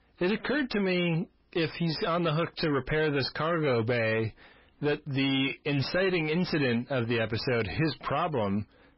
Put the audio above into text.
it occurred to me if he's on the hook to repair this cargo bay that the inciting incident of the episode his problem